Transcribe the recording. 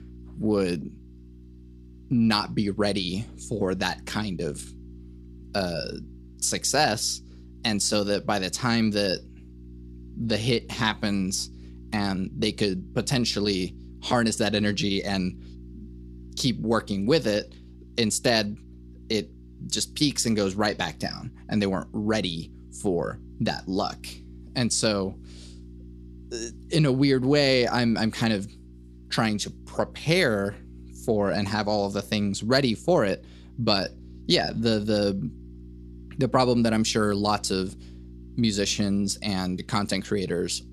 would not be ready for that kind of uh, success and so that by the time that the hit happens and they could potentially harness that energy and keep working with it instead it just peaks and goes right back down and they weren't ready for that luck and so in a weird way i'm i'm kind of trying to prepare for and have all of the things ready for it but yeah the the the problem that i'm sure lots of musicians and content creators